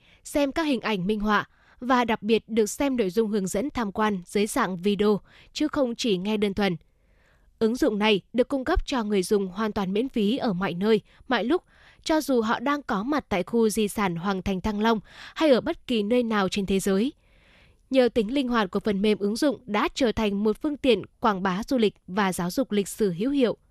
xem các hình ảnh minh họa, và đặc biệt được xem nội dung hướng dẫn tham quan dưới dạng video, chứ không chỉ nghe đơn thuần. Ứng dụng này được cung cấp cho người dùng hoàn toàn miễn phí ở mọi nơi, mọi lúc, cho dù họ đang có mặt tại khu di sản Hoàng Thành Thăng Long hay ở bất kỳ nơi nào trên thế giới. Nhờ tính linh hoạt của phần mềm ứng dụng đã trở thành một phương tiện quảng bá du lịch và giáo dục lịch sử hữu hiệu.